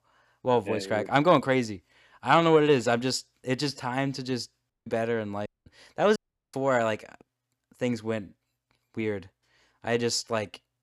Well, voice yeah, crack you're... i'm going crazy i don't know what it is i'm just it's just time to just better in life that was before like things went weird I just like